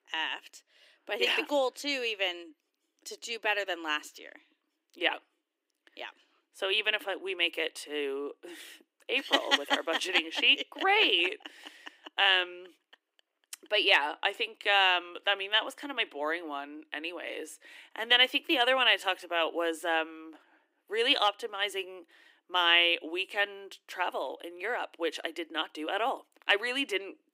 aft but i think yeah. the goal too even to do better than last year yeah yeah so even if we make it to april with our budgeting sheet great um but yeah i think um i mean that was kind of my boring one anyways and then i think the other one i talked about was um really optimizing my weekend travel in europe which i did not do at all i really didn't